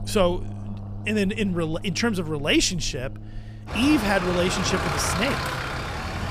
so and then in re- in terms of relationship Eve had relationship with a snake